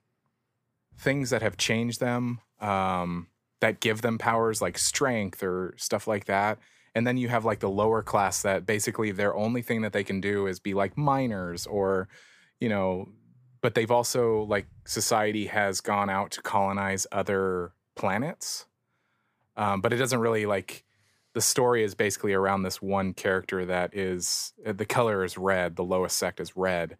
things that have changed them um that give them powers like strength or stuff like that and then you have like the lower class that basically their only thing that they can do is be like miners or, you know, but they've also like society has gone out to colonize other planets. Um, but it doesn't really like the story is basically around this one character that is the color is red, the lowest sect is red.